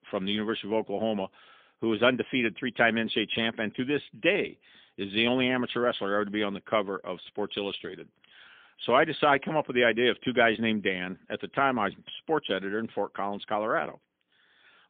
from the University of Oklahoma who is undefeated three-time ncaa champ and to this day is the only amateur wrestler ever to be on the cover of sports illustrated so i decided come up with the idea of two guys named dan at the time i was a sports editor in fort collins colorado.